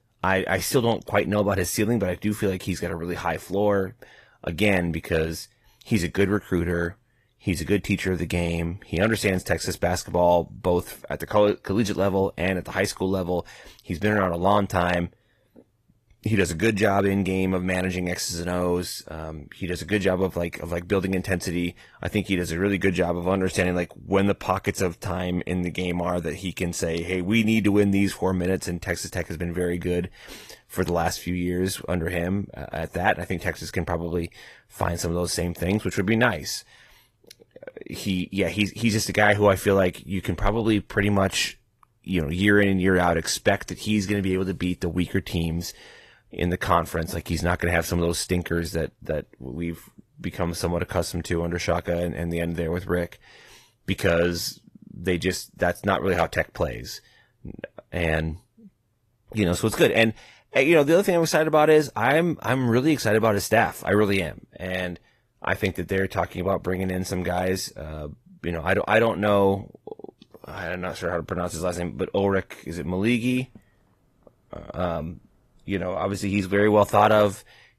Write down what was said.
I, I still don't quite know about his ceiling, but I do feel like he's got a really high floor again, because he's a good recruiter. He's a good teacher of the game he understands Texas basketball both at the coll- collegiate level and at the high school level he's been around a long time he does a good job in game of managing X's and O's um, he does a good job of like of like building intensity I think he does a really good job of understanding like when the pockets of time in the game are that he can say hey we need to win these four minutes and Texas Tech has been very good for the last few years under him uh, at that I think Texas can probably find some of those same things which would be nice. He yeah he's he's just a guy who I feel like you can probably pretty much you know year in and year out expect that he's going to be able to beat the weaker teams in the conference like he's not going to have some of those stinkers that that we've become somewhat accustomed to under Shaka and, and the end there with Rick because they just that's not really how Tech plays and you know so it's good and you know the other thing I'm excited about is I'm I'm really excited about his staff I really am and. I think that they're talking about bringing in some guys, uh, you know, I don't, I don't know. I'm not sure how to pronounce his last name, but Ulrich, is it Maligi? Um, you know, obviously he's very well thought of.